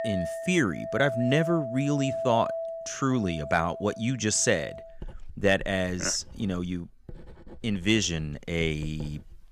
in theory, but I've never really thought truly about what you just said that as, huh? you know, you envision a